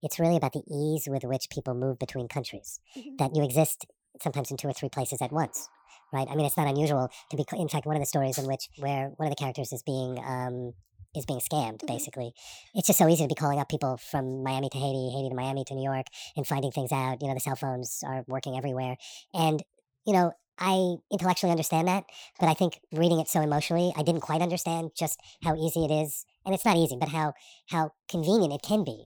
it's really about the ease with which people move between countries mm-hmm. that you exist sometimes in two or three places at once, right I mean, it's not unusual to be- in fact one of the stories in which where one of the characters is being um, is being scammed, basically. Mm-hmm. It's just so easy to be calling up people from Miami to Haiti, Haiti to Miami to New York and finding things out. You know, the cell phones are working everywhere. And you know, I intellectually understand that, but I think reading it so emotionally, I didn't quite understand just how easy it is, and it's not easy, but how how convenient it can be.